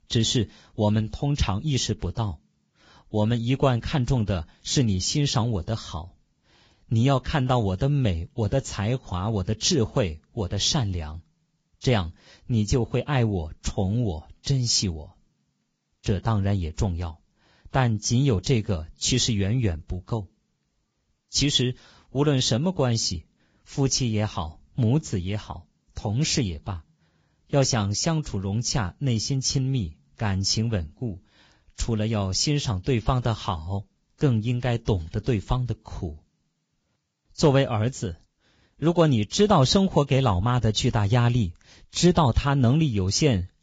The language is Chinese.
只是我们通常意识不到。我们一贯看重的是你欣赏我的好。你要看到我的美，我的才华，我的智慧，我的善良，这样你就会爱我、宠我、珍惜我。这当然也重要，但仅有这个其实远远不够。其实，无论什么关系，夫妻也好，母子也好，同事也罢，要想相处融洽、内心亲密、感情稳固，除了要欣赏对方的好，更应该懂得对方的苦。作为儿子，如果你知道生活给老妈的巨大压力，知道她能力有限